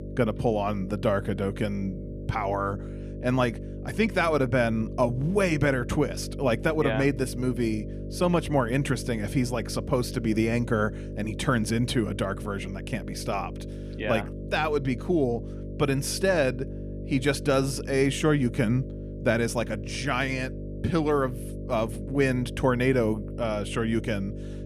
gonna pull on the dark adoken power and like i think that would have been a way better twist like that would yeah. have made this movie so much more interesting if he's like supposed to be the anchor and he turns into a dark version that can't be stopped yeah. like that would be cool but instead he just does a sure you that is like a giant pillar of of wind tornado uh, sure you